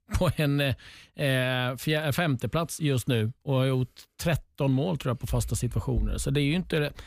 på en eh, fjär, femteplats just nu och har gjort 13 mål tror jag på fasta situationer. Så det är ju inte